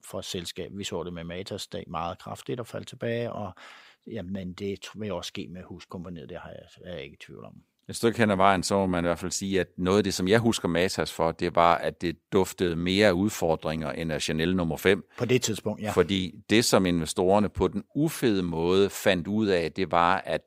for selskabet. Vi så det med Matas dag meget kraftigt at falde tilbage, og Jamen det vil også ske med huskomponeret, det har jeg, jeg er jeg ikke i tvivl om. Et stykke hen ad vejen, så må man i hvert fald sige, at noget af det, som jeg husker Matas for, det var, at det duftede mere udfordringer end af Chanel nummer 5. På det tidspunkt, ja. Fordi det, som investorerne på den ufede måde fandt ud af, det var, at